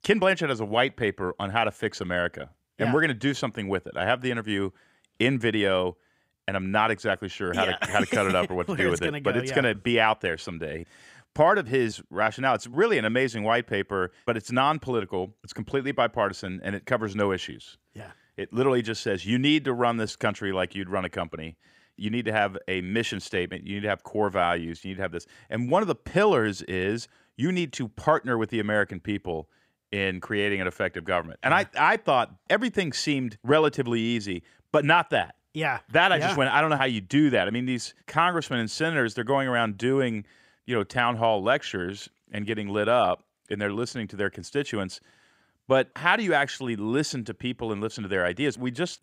Ken Blanchard has a white paper on how to fix America, and yeah. we're going to do something with it. I have the interview in video. And I'm not exactly sure how, yeah. to, how to cut it up or what to do with gonna it, go, but it's yeah. going to be out there someday. Part of his rationale it's really an amazing white paper, but it's non-political. It's completely bipartisan, and it covers no issues. Yeah It literally just says, "You need to run this country like you'd run a company, you need to have a mission statement, you need to have core values, you need to have this. And one of the pillars is you need to partner with the American people in creating an effective government. And I, I thought everything seemed relatively easy, but not that. Yeah. That I yeah. just went, I don't know how you do that. I mean, these congressmen and senators, they're going around doing, you know, town hall lectures and getting lit up and they're listening to their constituents. But how do you actually listen to people and listen to their ideas? We just